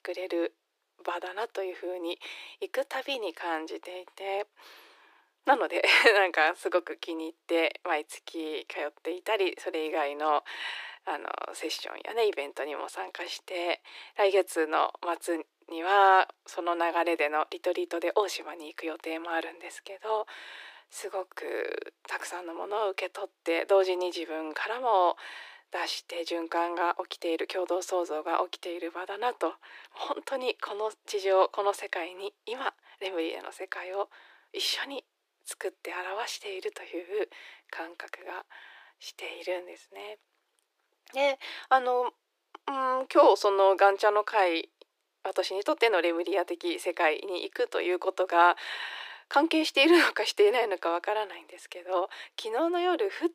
くれる。場だなというふうに行くたびに感じていてなのでなんかすごく気に入って毎月通っていたりそれ以外の,あのセッションやねイベントにも参加して来月の末にはその流れでのリトリートで大島に行く予定もあるんですけどすごくたくさんのものを受け取って同時に自分からも。出して循環が起きている共同創造が起きている場だなと本当にこの地上この世界に今レムリアの世界を一緒に作って表しているという感覚がしているんですね。で、ね、あのうん今日その「ガンチャの会」私にとってのレムリア的世界に行くということが関係しているのかしていないのか分からないんですけど昨日の夜降